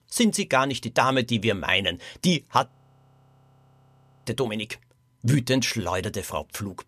sind sie gar nicht die Dame, die wir meinen. Die hat sagte Dominik. Wütend schleuderte Frau